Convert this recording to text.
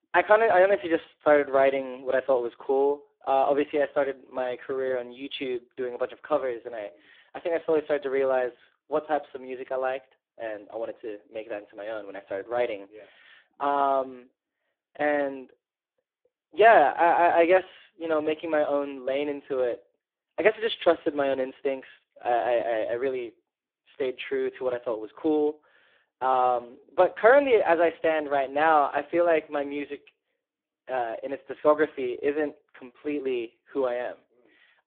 i kind of i honestly just started writing what i thought was cool uh obviously i started my career on youtube doing a bunch of covers and i mm-hmm. i think i slowly started to realize what types of music i liked and i wanted to make that into my own when i started writing yeah. um and yeah, I, I guess, you know, making my own lane into it, I guess I just trusted my own instincts. I, I, I really stayed true to what I thought was cool. Um, but currently as I stand right now, I feel like my music uh, in its discography isn't completely who I am.